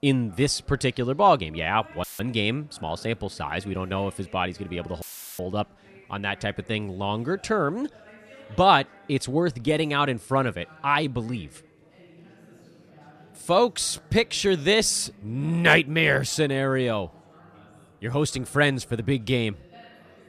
in this particular ballgame. Yeah, one game, small sample size. We don't know if his body's going to be able to hold up on that type of thing longer term, but it's worth getting out in front of it, I believe. Folks, picture this nightmare scenario. You're hosting friends for the big game.